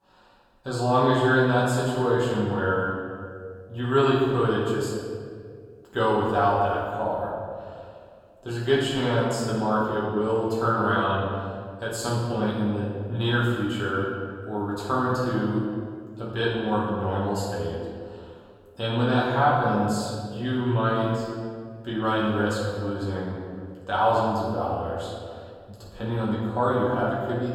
as long as you're in that situation where you really could just go without that car. There's a good chance the market will turn around at some point in the near future or return to a bit more of a normal state. And when that happens, you might be running the risk of losing thousands of dollars. Depending on the car you have, it could be